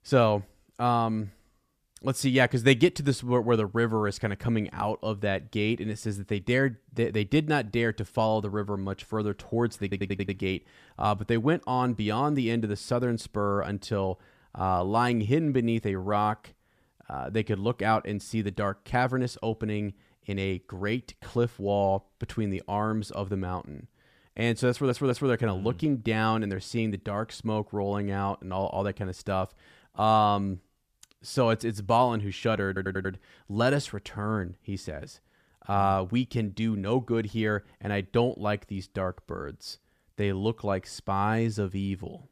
so um, let's see yeah because they get to this where, where the river is kind of coming out of that gate and it says that they dared they, they did not dare to follow the river much further towards the gate uh, but they went on beyond the end of the southern spur until uh, lying hidden beneath a rock. Uh, they could look out and see the dark cavernous opening in a great cliff wall between the arms of the mountain. And so that's where they're kind of mm. looking down and they're seeing the dark smoke rolling out and all, all that kind of stuff. Um, so it's, it's Balin who shuddered. Let us return. He says, uh, we can do no good here. And I don't like these dark birds. They look like spies of evil.